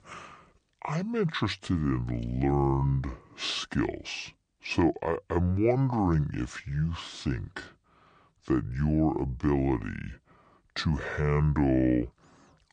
I'm interested in learned skills, so I, I'm wondering if you think that your ability to handle